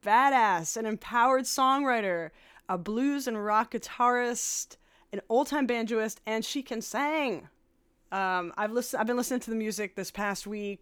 badass, an empowered songwriter, a blues and rock guitarist, an old time banjoist, and she can sing. Um, I've, listen- I've been listening to the music this past week,